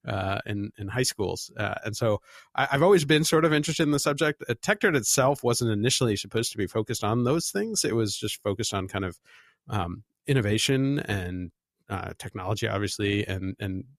in, in high schools uh, and so I, I've always been sort of interested in the subject. Uh, Techtron itself wasn't initially supposed to be focused on those things. It was just focused on kind of um, innovation and uh, technology, obviously, and and